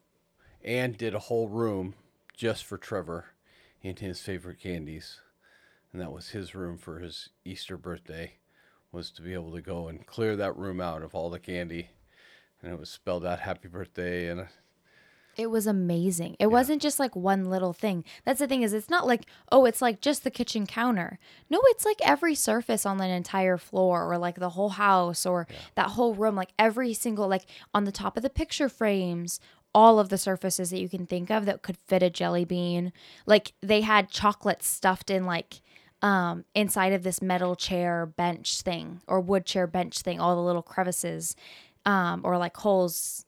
and did a whole room just for Trevor. And his favorite candies, and that was his room for his Easter birthday, was to be able to go and clear that room out of all the candy. And it was spelled out happy birthday and it, it was amazing. It yeah. wasn't just like one little thing. That's the thing is it's not like, oh, it's like just the kitchen counter. No, it's like every surface on an entire floor or like the whole house or yeah. that whole room, like every single like on the top of the picture frames. All of the surfaces that you can think of that could fit a jelly bean. Like, they had chocolates stuffed in, like, um, inside of this metal chair bench thing or wood chair bench thing, all the little crevices um, or like holes